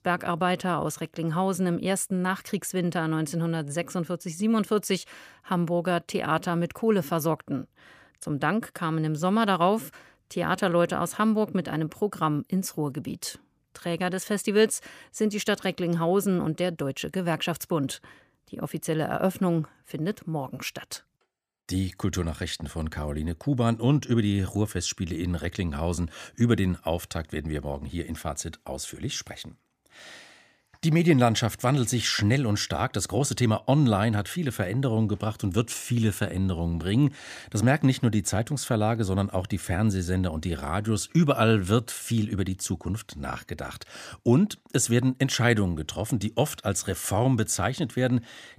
Bergarbeiter aus Recklinghausen im ersten Nachkriegswinter 1946-47 Hamburger Theater mit Kohle versorgten. Zum Dank kamen im Sommer darauf Theaterleute aus Hamburg mit einem Programm ins Ruhrgebiet. Träger des Festivals sind die Stadt Recklinghausen und der Deutsche Gewerkschaftsbund. Die offizielle Eröffnung findet morgen statt. Die Kulturnachrichten von Caroline Kuban und über die Ruhrfestspiele in Recklinghausen. Über den Auftakt werden wir morgen hier in Fazit ausführlich sprechen. Die Medienlandschaft wandelt sich schnell und stark. Das große Thema Online hat viele Veränderungen gebracht und wird viele Veränderungen bringen. Das merken nicht nur die Zeitungsverlage, sondern auch die Fernsehsender und die Radios. Überall wird viel über die Zukunft nachgedacht. Und es werden Entscheidungen getroffen, die oft als Reform bezeichnet werden,